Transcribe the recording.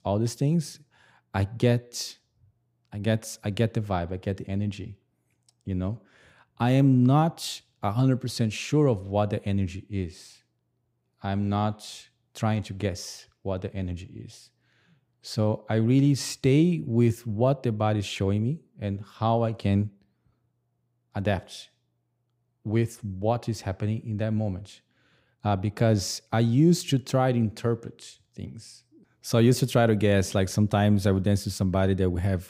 all these things i get i get i get the vibe i get the energy you know i am not 100% sure of what the energy is i'm not trying to guess what the energy is so i really stay with what the body is showing me and how i can adapt with what is happening in that moment uh, because i used to try to interpret things so i used to try to guess like sometimes i would dance with somebody that would have